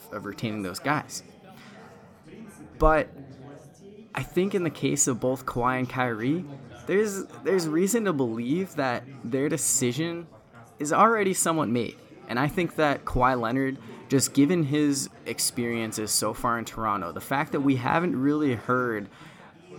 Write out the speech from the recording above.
of retaining those guys. But I think in the case of both Kawhi and Kyrie, there's, there's reason to believe that their decision is already somewhat made. And I think that Kawhi Leonard, just given his experiences so far in Toronto, the fact that we haven't really heard.